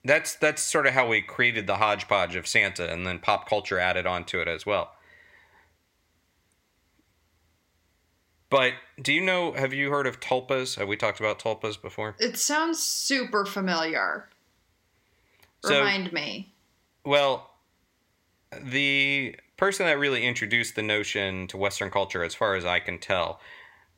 that's that's sort of how we created the hodgepodge of santa and then pop culture added on to it as well but do you know have you heard of tulpas have we talked about tulpas before it sounds super familiar so, remind me well the person that really introduced the notion to western culture as far as i can tell